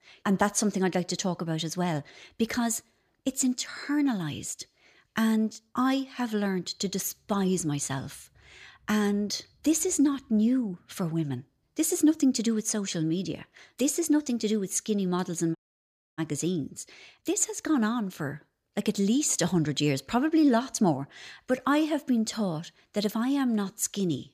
And that's something I'd like to talk about as well, because it's internalized. And I have learned to despise myself. And this is not new for women. This is nothing to do with social media. This is nothing to do with skinny models and magazines. This has gone on for like at least a hundred years, probably lots more. But I have been taught that if I am not skinny,